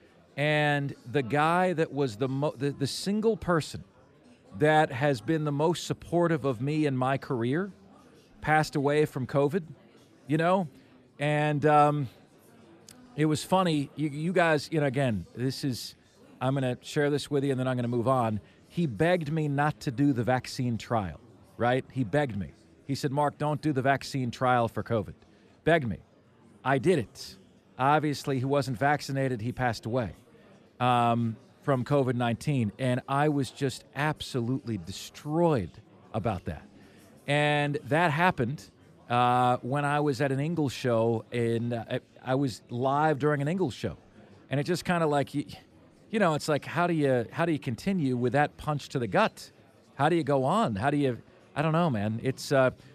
And the guy that was the, mo- the, the single person, that has been the most supportive of me in my career, passed away from COVID, you know? And um, it was funny, you, you guys, you know, again, this is, I'm gonna share this with you and then I'm gonna move on. He begged me not to do the vaccine trial, right? He begged me. He said, Mark, don't do the vaccine trial for COVID. Begged me. I did it. Obviously, he wasn't vaccinated, he passed away. Um, from covid-19 and i was just absolutely destroyed about that and that happened uh, when i was at an Ingalls show and in, uh, i was live during an Ingalls show and it just kind of like you, you know it's like how do you how do you continue with that punch to the gut how do you go on how do you i don't know man it's uh,